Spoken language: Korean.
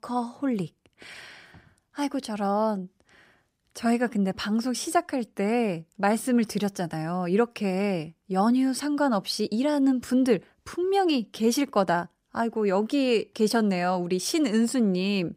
홀릭. 아이고 저런. 저희가 근데 방송 시작할 때 말씀을 드렸잖아요. 이렇게 연휴 상관없이 일하는 분들 분명히 계실 거다. 아이고, 여기 계셨네요. 우리 신은수님.